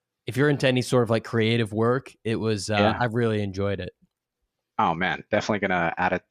if you're into any sort of like creative work, it was, uh, yeah. I really enjoyed it. Oh, man. Definitely going to add it.